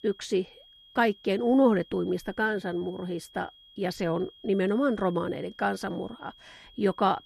yksi kaikkein unohdetuimmista kansanmurhista ja se on nimenomaan romaaneiden kansanmurha, joka